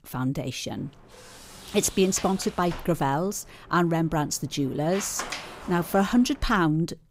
Foundation. It's being sponsored by Gravel's and Rembrandt's The Jewellers. Now, for a £100,